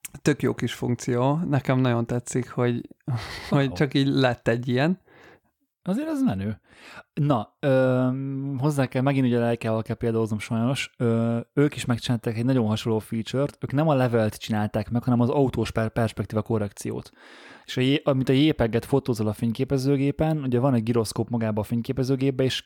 tök jó kis funkció. Nekem nagyon tetszik, hogy, oh. csak így lett egy ilyen. Azért az menő. Na, ö, hozzá kell, megint ugye el kell, kell sajnos, ö, ők is megcsináltak egy nagyon hasonló feature-t, ők nem a levelt csinálták meg, hanem az autós perspektíva korrekciót. És a, amit a jépeget fotózol a fényképezőgépen, ugye van egy gyroszkóp magában a fényképezőgépbe, és